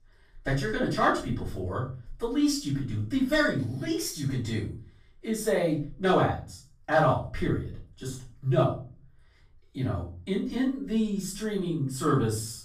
that you're going to charge people for, the least you can do, the very least you can do is say no ads at all. Period. Just no. You know, in in the streaming service